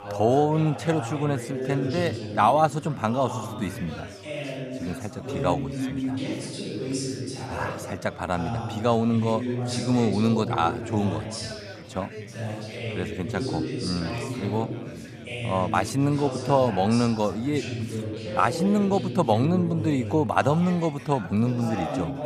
더운 채로 출근했을 텐데 나와서 좀 반가웠을 수도 있습니다. 지금 살짝 비가 오고 있습니다. 아 살짝 바람니다 비가 오는 거 지금은 오는 거다 좋은 것 같아요. 그렇죠? 그래서 괜찮고. 음 그리고 어, 맛있는 거부터 먹는 거 이게 맛있는 거부터 먹는 분들 있고 맛없는 거부터 먹는 분들 있죠.